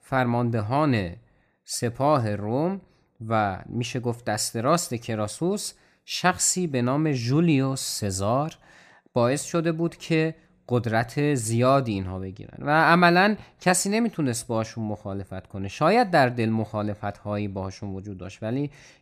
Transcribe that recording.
فرماندهان سپاه روم و میشه گفت دست راست کراسوس شخصی به نام جولیوس سزار باعث شده بود که قدرت زیادی اینها بگیرن و عملا کسی نمیتونست باشون مخالفت کنه شاید در دل مخالفت هایی باشون وجود داشت ولی